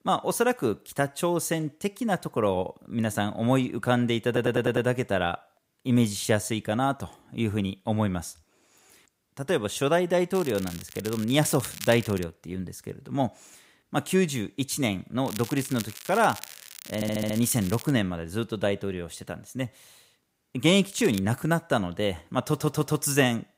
まあ、おそらく北朝鮮的なところを皆さん思い浮かんでいただけたらイメージしやすいかなというふうに思います例えば初代大統領なんですけれどもニアソフ大統領っていうんですけれども、まあ、91年の独立の時から2006年までずっと大統領をしてたんですね現役中に亡くなったので、まあ、突然